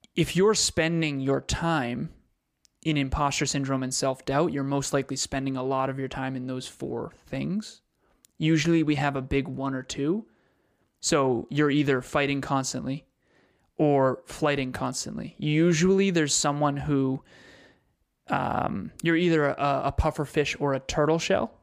if you're spending your time in imposter syndrome and self doubt, you're most likely spending a lot of your time in those four things. Usually, we have a big one or two. So, you're either fighting constantly or flighting constantly. Usually, there's someone who um, you're either a, a puffer fish or a turtle shell.